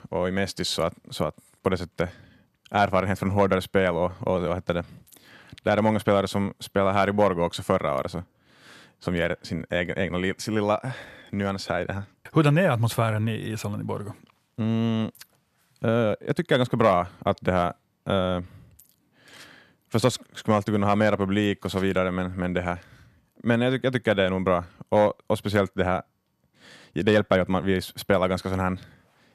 och i Mestis, så att, så att på det sättet, erfarenhet från hårdare spel och, och heter det. Där är det är många spelare som spelar här i Borgå också förra året, som ger sin egen, egen sin lilla nyans här. den är atmosfären i i Borgo? Mm, äh, jag tycker det är ganska bra. Att det här, äh, förstås ska man alltid kunna ha mera publik och så vidare, men, men, det här, men jag, jag tycker det är nog bra. Och, och speciellt det här. Det hjälper ju att man, vi spelar ganska sån här